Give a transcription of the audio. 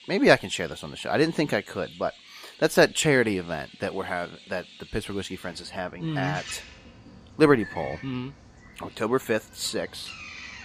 maybe I can share this on the show I didn't think I could but that's that charity event that we're have that the Pittsburgh Whiskey Friends is having mm. at Liberty Pole mm. October 5th at 6